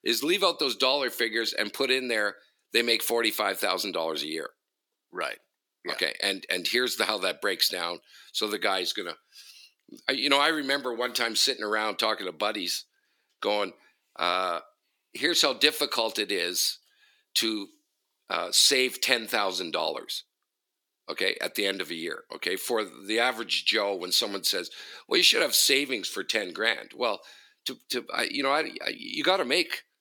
is leave out those dollar figures and put in there, they make forty-five thousand dollars a year. Right. Okay, and and here's the how that breaks down. So the guy's gonna. You know, I remember one time sitting around talking to buddies, going, uh, "Here's how difficult it is to uh, save ten thousand dollars, okay, at the end of a year, okay, for the average Joe." When someone says, "Well, you should have savings for ten dollars well, to to uh, you know, I, I, you got to make